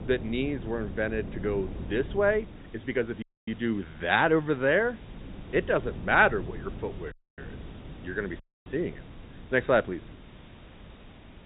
that knees were invented to go this way. It's because if you do that over there, it doesn't matter what your footwear is. You're going to be seeing it. Next slide, please.